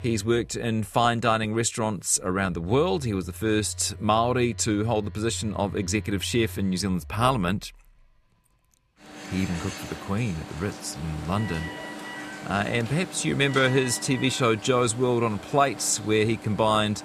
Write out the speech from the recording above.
he's worked in fine dining restaurants around the world. he was the first maori to hold the position of executive chef in new zealand's parliament. he even cooked for the queen at the ritz in london. Uh, and perhaps you remember his TV show Joe's World on a Plates, where he combined